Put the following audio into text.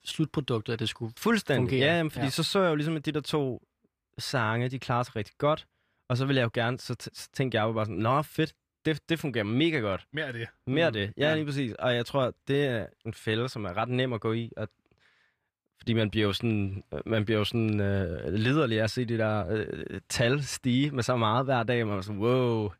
slutproduktet, at det skulle Fuldstændigt fungere. Yeah, Fuldstændig, ja. Fordi så så jeg jo ligesom, at de der to sange, de klarede sig rigtig godt. Og så ville jeg jo gerne, så, t- så tænkte jeg jo bare sådan, nå fedt, det, det fungerer mega godt. Mere af det. Mm. Mere af det, ja, ja lige præcis. Og jeg tror, det er en fælde, som er ret nem at gå i. Fordi man bliver jo sådan, man bliver jo sådan øh, lederlig, at se de der øh, tal stige med så meget hver dag. Man er sådan, wow,